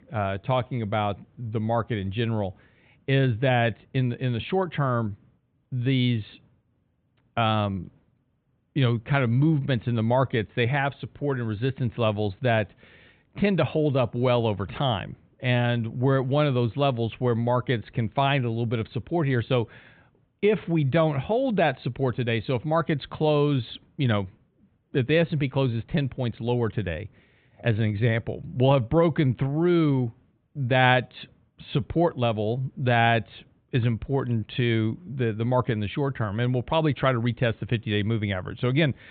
uh, talking about the market in general, is that in in the short term these. Um, you know kind of movements in the markets they have support and resistance levels that tend to hold up well over time and we're at one of those levels where markets can find a little bit of support here so if we don't hold that support today so if markets close you know if the S&P closes 10 points lower today as an example we'll have broken through that support level that is important to the the market in the short term and we'll probably try to retest the 50-day moving average so again